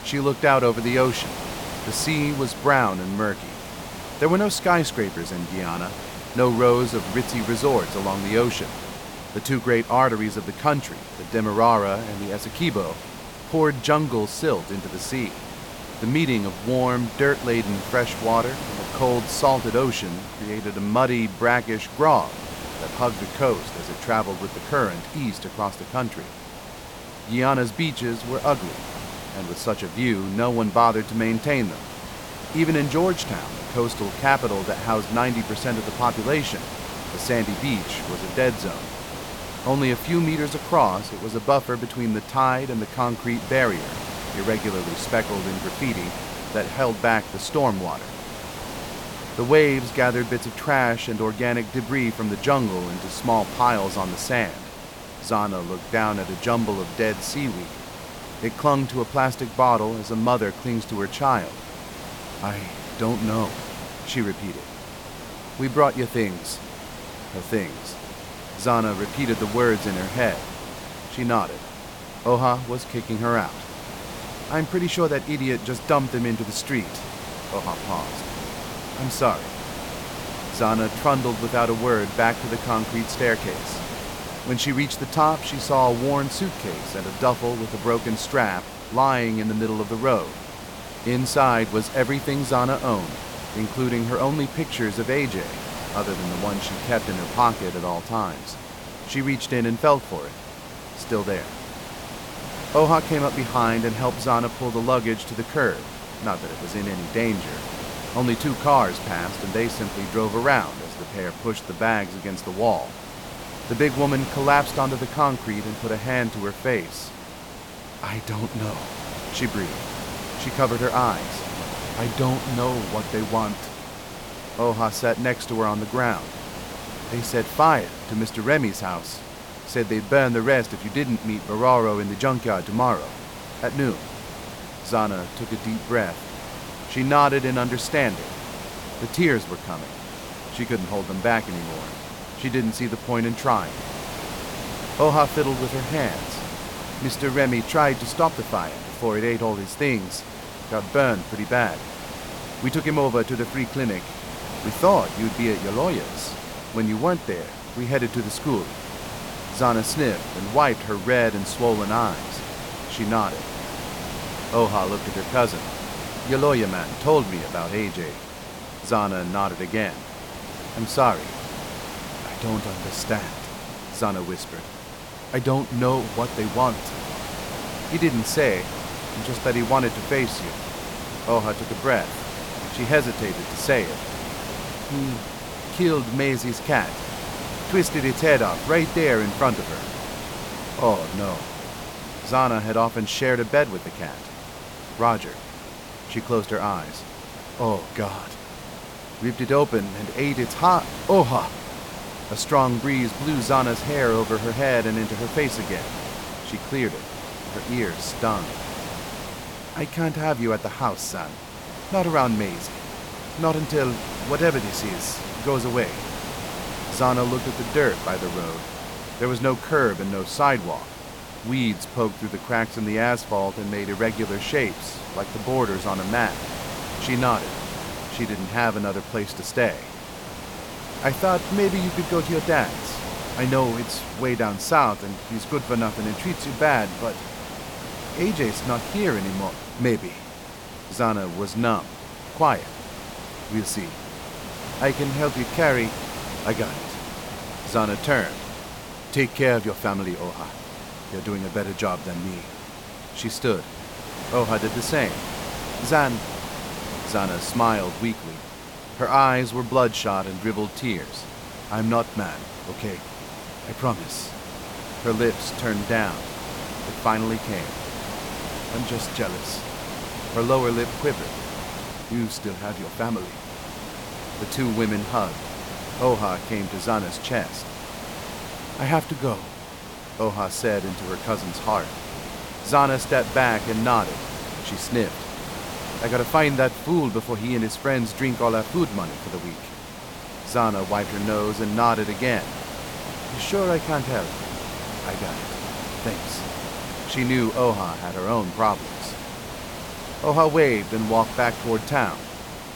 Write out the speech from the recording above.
She looked out over the ocean. The sea was brown and murky. There were no skyscrapers in Guyana, no rows of ritzy resorts along the ocean the two great arteries of the country the demerara and the essequibo poured jungle silt into the sea the meeting of warm dirt laden fresh water and the cold salted ocean created a muddy brackish grog that hugged the coast as it traveled with the current east across the country. guiana's beaches were ugly and with such a view no one bothered to maintain them even in georgetown the coastal capital that housed ninety percent of the population the sandy beach was a dead zone. Only a few meters across, it was a buffer between the tide and the concrete barrier, irregularly speckled in graffiti, that held back the storm water. The waves gathered bits of trash and organic debris from the jungle into small piles on the sand. Zana looked down at a jumble of dead seaweed. It clung to a plastic bottle as a mother clings to her child. I don't know, she repeated. We brought you things. Her things. Zana repeated the words in her head. She nodded. Oha was kicking her out. I'm pretty sure that idiot just dumped them into the street. Oha paused. I'm sorry. Zana trundled without a word back to the concrete staircase. When she reached the top, she saw a worn suitcase and a duffel with a broken strap lying in the middle of the road. Inside was everything Zana owned, including her only pictures of AJ. Other than the one she kept in her pocket at all times. She reached in and felt for it. Still there. Oha came up behind and helped Zana pull the luggage to the curb. Not that it was in any danger. Only two cars passed, and they simply drove around as the pair pushed the bags against the wall. The big woman collapsed onto the concrete and put a hand to her face. I don't know, she breathed. She covered her eyes. I don't know what they want. Oha sat next to her on the ground. They set fire to mister Remy's house. Said they'd burn the rest if you didn't meet Bararo in the junkyard tomorrow. At noon. Zana took a deep breath. She nodded in understanding. The tears were coming. She couldn't hold them back any more. She didn't see the point in trying. Oha fiddled with her hands. mister Remy tried to stop the fire before it ate all his things. Got burned pretty bad. We took him over to the free clinic. We thought you'd be at your lawyer's When you weren't there, we headed to the school. Zana sniffed and wiped her red and swollen eyes. She nodded. Oha looked at her cousin. Yoloya man told me about AJ. Zana nodded again. I'm sorry. I don't understand, Zana whispered. I don't know what they want. He didn't say, just that he wanted to face you. Oha took a breath. She hesitated to say it. He killed Maisie's cat. Twisted its head off right there in front of her. Oh, no. Zana had often shared a bed with the cat. Roger. She closed her eyes. Oh, God. Ripped it open and ate its ha-oha. A strong breeze blew Zana's hair over her head and into her face again. She cleared it. Her ear stung. I can't have you at the house, Zan. Not around Maisie. Not until whatever this is goes away. Zana looked at the dirt by the road. There was no curb and no sidewalk. Weeds poked through the cracks in the asphalt and made irregular shapes like the borders on a map. She nodded. She didn't have another place to stay. I thought maybe you could go to your dad's. I know it's way down south and he's good for nothing and treats you bad, but AJ's not here anymore. Maybe. Zana was numb, quiet. We'll see. I can help you carry. I got it. Zana turned. Take care of your family, Oha. You're doing a better job than me. She stood. Oha did the same. Zan. Zana smiled weakly. Her eyes were bloodshot and dribbled tears. I'm not mad, okay? I promise. Her lips turned down. It finally came. I'm just jealous. Her lower lip quivered. You still have your family. The two women hugged. Oha came to Zana's chest. I have to go, Oha said into her cousin's heart. Zana stepped back and nodded. She sniffed. I gotta find that fool before he and his friends drink all our food money for the week. Zana wiped her nose and nodded again. You sure I can't help? I got it. Thanks. She knew Oha had her own problems. Oha waved and walked back toward town.